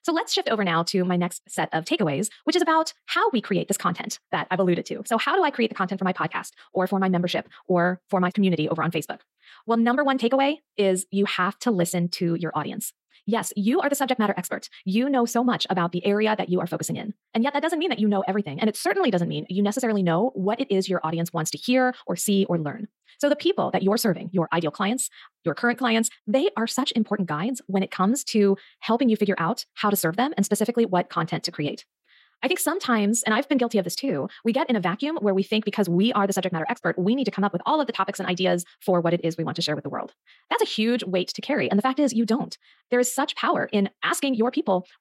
So, let's shift over now to my next set of takeaways, which is about how we create this content that I've alluded to. So, how do I create the content for my podcast? or for my membership or for my community over on Facebook. Well, number 1 takeaway is you have to listen to your audience. Yes, you are the subject matter expert. You know so much about the area that you are focusing in. And yet that doesn't mean that you know everything and it certainly doesn't mean you necessarily know what it is your audience wants to hear or see or learn. So, the people that you're serving, your ideal clients, your current clients, they are such important guides when it comes to helping you figure out how to serve them and specifically what content to create. I think sometimes, and I've been guilty of this too, we get in a vacuum where we think because we are the subject matter expert, we need to come up with all of the topics and ideas for what it is we want to share with the world. That's a huge weight to carry. And the fact is, you don't. There is such power in asking your people